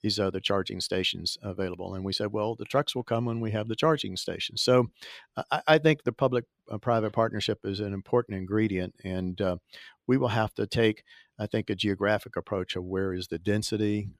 other charging stations available. And we said, well, the trucks will come when we have the charging stations. So, I, I think the public private partnership is an important ingredient, and uh, we will have to take I think a geographic approach of where is the density